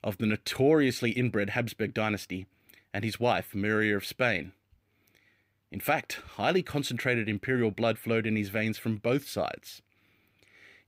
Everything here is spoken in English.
of the notoriously inbred Habsburg dynasty and his wife, Maria of Spain. In fact, highly concentrated imperial blood flowed in his veins from both sides.